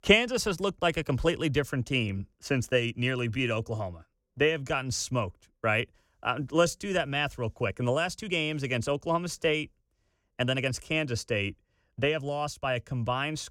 Kansas has looked like a completely different team since they nearly beat Oklahoma, they have gotten smoked, right? Uh, let's do that math real quick. In the last two games against Oklahoma State and then against Kansas State, they have lost by a combined